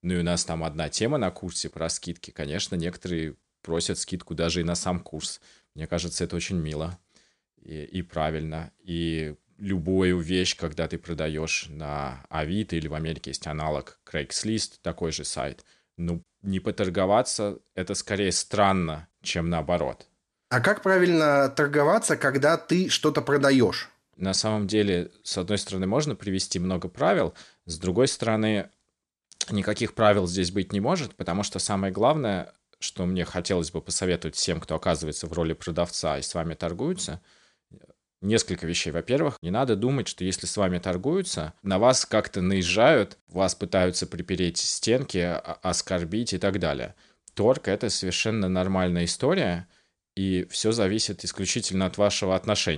ну и у нас там одна тема на курсе про скидки, конечно, некоторые просят скидку даже и на сам курс, мне кажется, это очень мило и правильно. И любую вещь, когда ты продаешь на Авито или в Америке есть аналог, Craigslist такой же сайт. Ну, не поторговаться это скорее странно, чем наоборот. А как правильно торговаться, когда ты что-то продаешь? На самом деле, с одной стороны, можно привести много правил, с другой стороны, никаких правил здесь быть не может, потому что самое главное что мне хотелось бы посоветовать всем, кто оказывается в роли продавца и с вами торгуется, несколько вещей. Во-первых, не надо думать, что если с вами торгуются, на вас как-то наезжают, вас пытаются припереть стенки, о- оскорбить и так далее. Торг — это совершенно нормальная история, и все зависит исключительно от вашего